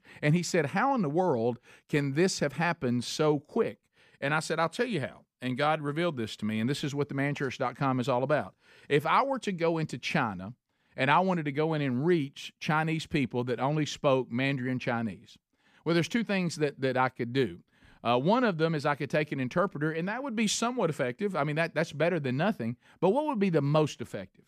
And he said, How in the world can this have happened so quick? And I said, I'll tell you how. And God revealed this to me, and this is what the com is all about. If I were to go into China and I wanted to go in and reach Chinese people that only spoke Mandarin Chinese, well, there's two things that, that I could do. Uh, one of them is I could take an interpreter, and that would be somewhat effective. I mean, that, that's better than nothing. But what would be the most